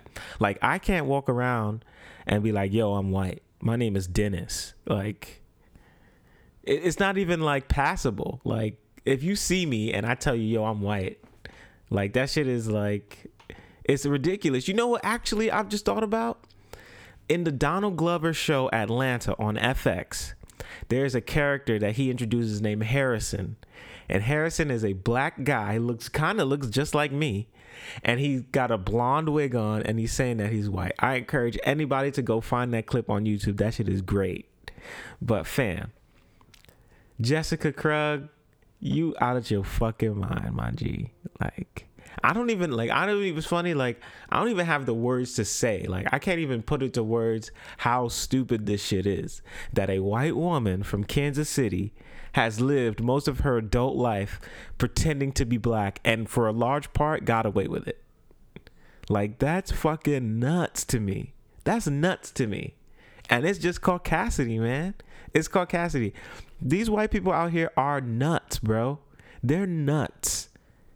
Like, I can't walk around and be like, "Yo, I'm white. My name is Dennis." Like, it's not even like passable. Like, if you see me and I tell you, "Yo, I'm white," Like that shit is like it's ridiculous. You know what actually I've just thought about? In the Donald Glover show Atlanta on FX, there's a character that he introduces named Harrison. And Harrison is a black guy, he looks kinda looks just like me. And he's got a blonde wig on and he's saying that he's white. I encourage anybody to go find that clip on YouTube. That shit is great. But fam, Jessica Krug, you out of your fucking mind, right, my G. Like, I don't even, like, I don't even, it's funny. Like, I don't even have the words to say. Like, I can't even put it to words how stupid this shit is. That a white woman from Kansas City has lived most of her adult life pretending to be black and for a large part got away with it. Like, that's fucking nuts to me. That's nuts to me. And it's just caucasity, man. It's caucasity. These white people out here are nuts, bro. They're nuts.